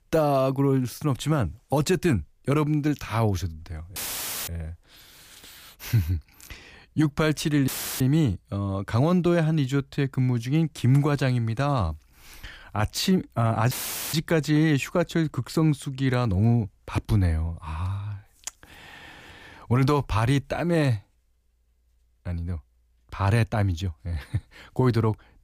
그럴 순 없지만, 어쨌든, 여러분들 다 오셔도 돼요. 예. 6871님이, 어, 강원도의 한리조트에 근무 중인 김과장입니다. 아침, 아, 직까지 휴가철 극성수기라 너무 바쁘네요. 아. 오늘도 발이 땀에, 아니, 발에 땀이죠. 보이도록 예.